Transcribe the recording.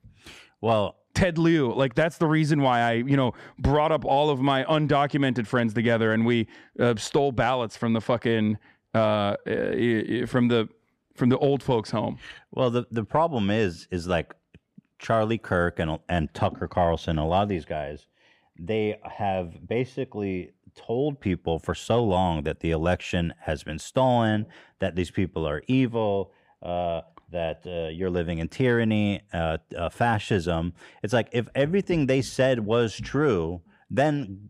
Well, Ted Liu, like that's the reason why I, you know, brought up all of my undocumented friends together and we uh, stole ballots from the fucking uh, uh, from the from the old folks' home. Well, the the problem is, is like Charlie Kirk and, and Tucker Carlson. A lot of these guys, they have basically told people for so long that the election has been stolen that these people are evil uh, that uh, you're living in tyranny uh, uh, fascism it's like if everything they said was true then